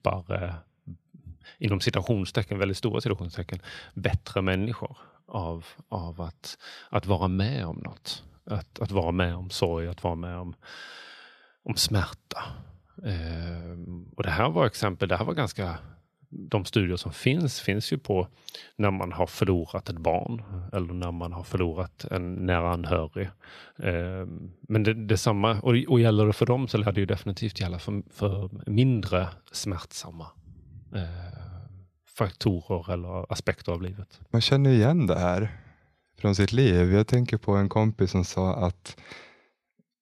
inom situationstecken, väldigt stora situationstecken bättre människor av, av att, att vara med om något. Att, att vara med om sorg, att vara med om, om smärta. Eh, och det här var exempel, det här här var var exempel, ganska De studier som finns, finns ju på när man har förlorat ett barn eller när man har förlorat en nära anhörig. Eh, men det, detsamma, och, och gäller det för dem så lär det ju definitivt gälla för, för mindre smärtsamma eh, faktorer eller aspekter av livet. Man känner igen det här från sitt liv. Jag tänker på en kompis som sa att